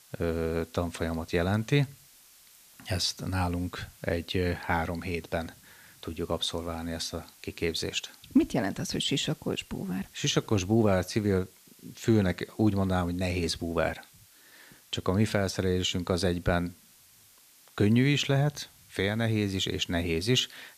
ö, tanfolyamot jelenti. Ezt nálunk egy ö, három hétben tudjuk abszolválni ezt a kiképzést. Mit jelent az, hogy sisakos búvár? Sisakos búvár civil főnek úgy mondanám, hogy nehéz búvár. Csak a mi felszerelésünk az egyben, könnyű is lehet, fél is, és nehéz is,